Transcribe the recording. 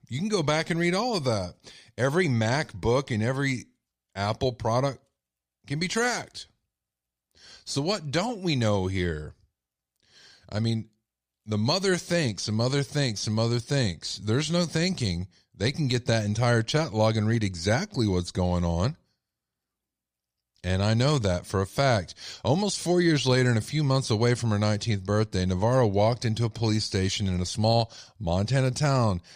You can go back and read all of that. Every MacBook and every Apple product can be tracked so what don't we know here i mean the mother thinks the mother thinks the mother thinks there's no thinking they can get that entire chat log and read exactly what's going on and i know that for a fact almost four years later and a few months away from her nineteenth birthday navarro walked into a police station in a small montana town